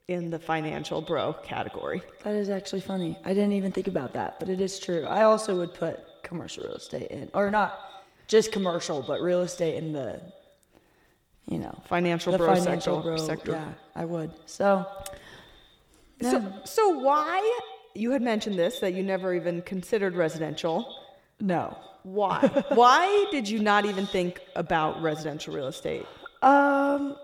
in the financial bro category that is actually funny i didn't even think about that but it is true i also would put commercial real estate in or not just commercial but real estate in the you know financial, the bro, financial bro, sector. bro sector yeah i would so, yeah. so so why you had mentioned this that you never even considered residential no why why did you not even think about residential real estate um,